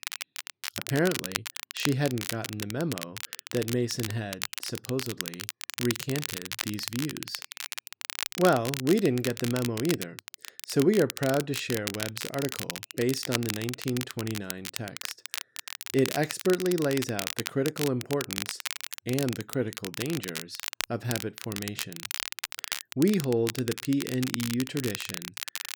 Apparently, she hadn't gotten the memo that Mason had, supposedly, recanted these views. Well, we didn't get the memo either, so we are proud to share Webb's article based on the 1929 text. It expertly lays out the critical importance and the critical dangers of habit formation. We hold to the PNEU tradition